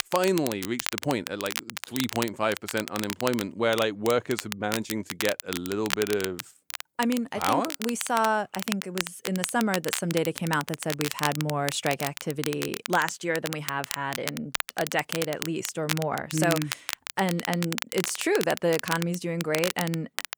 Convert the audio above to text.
finally reached the point at like 3.5% unemployment where like workers are managing to get a little bit of i mean i power? think we saw i think it was in the summer that some data came out that said we've had more strike activity last year than we have had in a decade at least or more mm. so and and it's true that the economy is doing great and